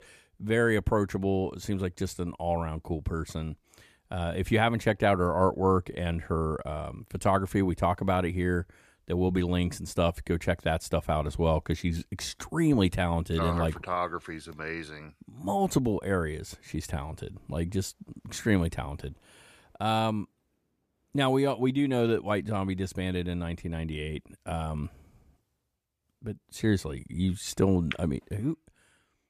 very approachable. It seems like just an all around cool person. Uh, if you haven't checked out her artwork and her um, photography, we talk about it here. There will be links and stuff. Go check that stuff out as well because she's extremely talented. And like photography is amazing. Multiple areas. She's talented. Like just extremely talented. Um, now we, we do know that White Zombie disbanded in 1998. Um, but seriously, you still. I mean, who